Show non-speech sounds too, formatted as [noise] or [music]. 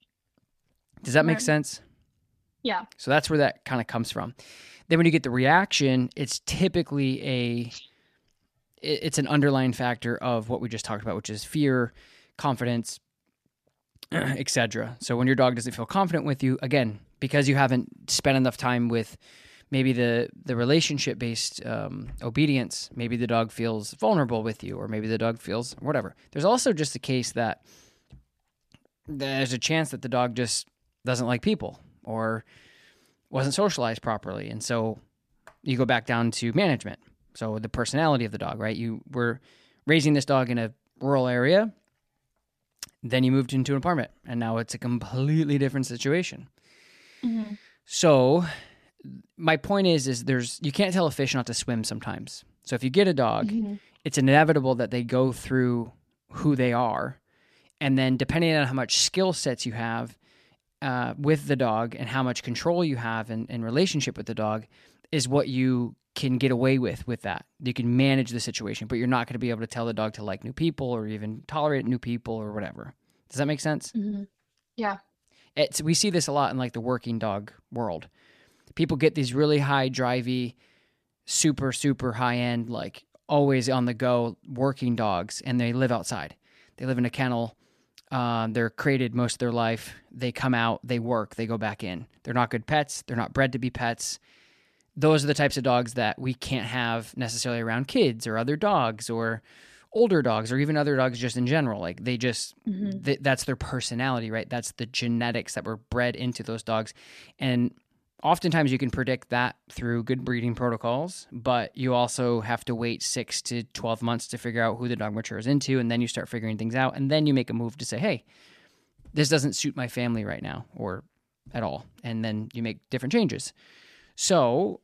Does that make sense? Yeah. So that's where that kind of comes from. Then when you get the reaction, it's typically a it's an underlying factor of what we just talked about which is fear, confidence, [clears throat] etc. So when your dog doesn't feel confident with you, again, because you haven't spent enough time with Maybe the, the relationship based um, obedience, maybe the dog feels vulnerable with you, or maybe the dog feels whatever. There's also just a case that there's a chance that the dog just doesn't like people or wasn't socialized properly. And so you go back down to management. So the personality of the dog, right? You were raising this dog in a rural area, then you moved into an apartment, and now it's a completely different situation. Mm-hmm. So my point is is there's you can't tell a fish not to swim sometimes so if you get a dog mm-hmm. it's inevitable that they go through who they are and then depending on how much skill sets you have uh, with the dog and how much control you have in, in relationship with the dog is what you can get away with with that you can manage the situation but you're not going to be able to tell the dog to like new people or even tolerate new people or whatever does that make sense mm-hmm. yeah it's, we see this a lot in like the working dog world people get these really high drivey super super high end like always on the go working dogs and they live outside they live in a kennel um, they're created most of their life they come out they work they go back in they're not good pets they're not bred to be pets those are the types of dogs that we can't have necessarily around kids or other dogs or older dogs or even other dogs just in general like they just mm-hmm. th- that's their personality right that's the genetics that were bred into those dogs and Oftentimes, you can predict that through good breeding protocols, but you also have to wait six to 12 months to figure out who the dog matures into. And then you start figuring things out. And then you make a move to say, hey, this doesn't suit my family right now or at all. And then you make different changes. So,